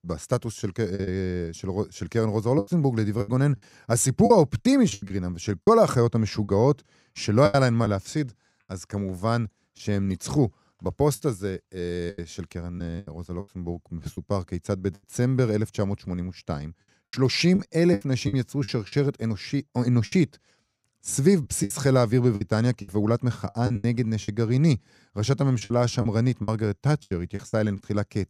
בסטטוס של, של, של קרן רוזה לוקסמבורג, לדברי גונן, הסיפור האופטימי של גרינם, ושל כל האחיות המשוגעות, שלא היה להן מה להפסיד, אז כמובן שהן ניצחו. בפוסט הזה של קרן רוזה לוקסמבורג מסופר כיצד בדצמבר 1982. 30 אלף נשים יצרו שרשרת אנושי, אנושית סביב בסיס חיל האוויר בבריטניה כפעולת מחאה נגד נשק גרעיני. ראשת הממשלה השמרנית מרגרט תאצ'ר התייחסה אליהן התחילה